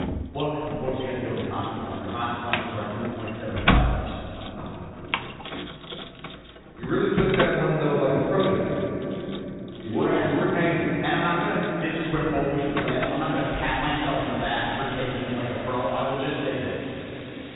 Look, unfortunately, you got to deal with the consequences. And the consequences are 2.75 oinks. you really took that one, though, like a pro today. You weren't, yeah. you weren't angry and i'm not gonna this is where bogus would laugh i'm not gonna pat myself on the back for taking it like a pro i will just say this